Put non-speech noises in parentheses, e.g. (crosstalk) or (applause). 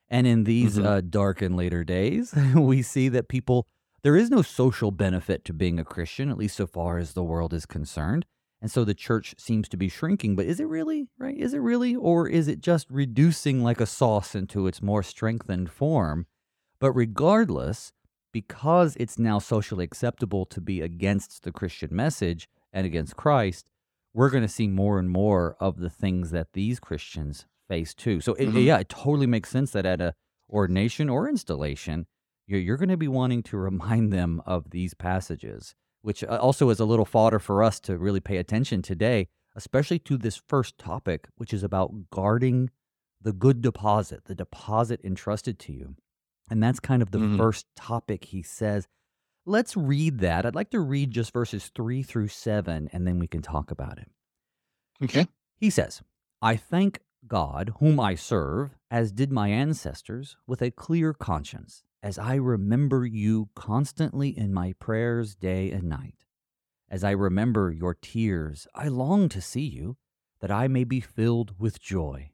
and in these mm-hmm. uh, dark and later days (laughs) we see that people there is no social benefit to being a Christian, at least so far as the world is concerned. And so the church seems to be shrinking, but is it really, right? Is it really? Or is it just reducing like a sauce into its more strengthened form? But regardless, because it's now socially acceptable to be against the Christian message and against Christ, we're going to see more and more of the things that these Christians face too. So, mm-hmm. it, yeah, it totally makes sense that at an ordination or installation, you're going to be wanting to remind them of these passages, which also is a little fodder for us to really pay attention today, especially to this first topic, which is about guarding the good deposit, the deposit entrusted to you. And that's kind of the mm-hmm. first topic he says. Let's read that. I'd like to read just verses three through seven, and then we can talk about it. Okay. He says, I thank God, whom I serve, as did my ancestors, with a clear conscience. As I remember you constantly in my prayers day and night, as I remember your tears, I long to see you, that I may be filled with joy.